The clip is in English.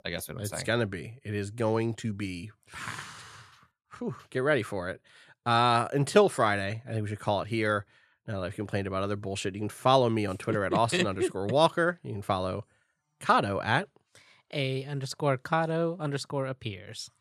I guess what I'm it's saying. It's gonna be. It is going to be Whew, get ready for it. Uh until Friday. I think we should call it here. Now that I've complained about other bullshit, you can follow me on Twitter at Austin underscore walker. You can follow Kato at a underscore Kato underscore appears.